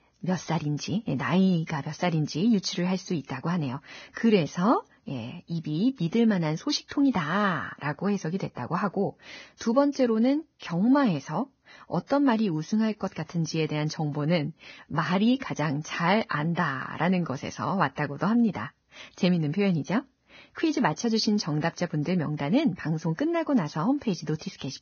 몇 살인지 나이가 몇 살인지 유추를 할수 있다고 하네요. 그래서 예, 입이 믿을 만한 소식통이다. 라고 해석이 됐다고 하고, 두 번째로는 경마에서 어떤 말이 우승할 것 같은지에 대한 정보는 말이 가장 잘 안다. 라는 것에서 왔다고도 합니다. 재밌는 표현이죠? 퀴즈 맞춰주신 정답자분들 명단은 방송 끝나고 나서 홈페이지 노티스